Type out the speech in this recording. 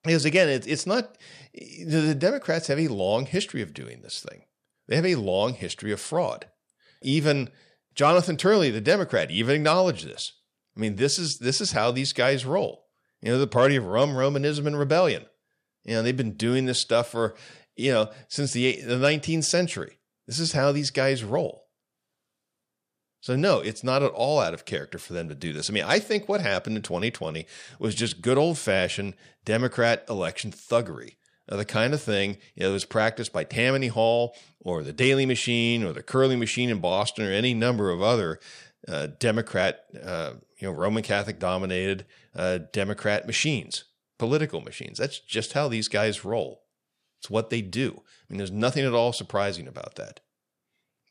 Because again, it, it's not, the Democrats have a long history of doing this thing. They have a long history of fraud. Even Jonathan Turley, the Democrat, even acknowledged this. I mean, this is, this is how these guys roll. You know, the party of rum, Romanism and rebellion. You know, they've been doing this stuff for, you know, since the, eight, the 19th century. This is how these guys roll so no, it's not at all out of character for them to do this. i mean, i think what happened in 2020 was just good old-fashioned democrat election thuggery. Now, the kind of thing that you know, was practiced by tammany hall or the daily machine or the curly machine in boston or any number of other uh, democrat, uh, you know, roman catholic-dominated uh, democrat machines, political machines. that's just how these guys roll. it's what they do. i mean, there's nothing at all surprising about that.